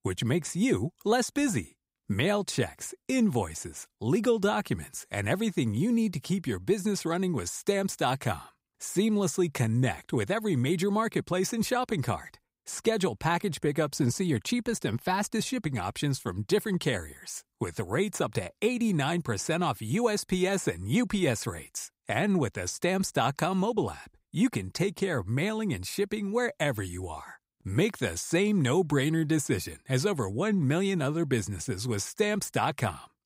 which makes you less busy. Mail checks, invoices, legal documents, and everything you need to keep your business running with stamps.com. Seamlessly connect with every major marketplace and shopping cart. Schedule package pickups and see your cheapest and fastest shipping options from different carriers. With rates up to 89% off USPS and UPS rates. And with the Stamps.com mobile app, you can take care of mailing and shipping wherever you are. Make the same no brainer decision as over 1 million other businesses with Stamps.com.